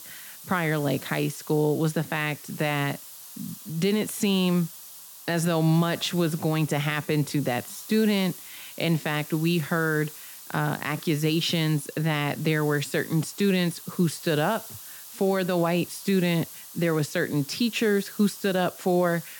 prior lake high school was the fact that didn't seem as though much was going to happen to that student. In fact, we heard uh, accusations that there were certain students who stood up for the white student. There were certain teachers who stood up for